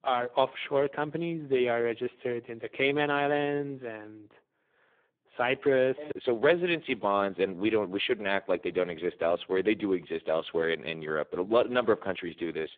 are offshore companies, they are registered in the Cayman Islands and. Cyprus, so residency bonds, and we don't, we shouldn't act like they don't exist elsewhere. They do exist elsewhere in, in Europe, but a, lot, a number of countries do this.